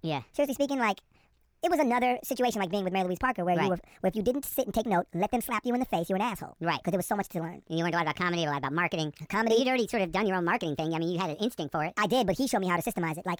Yeah. Seriously speaking like it was another situation like being with Mary Louise Parker, where right. you were, where if you didn't sit and take note, let them slap you in the face, you're an asshole. Right. Because there was so much to learn. And you learned a lot about comedy, a lot about marketing. Comedy. But you'd already sort of done your own marketing thing. I mean, you had an instinct for it. I did, but he showed me how to systemize it.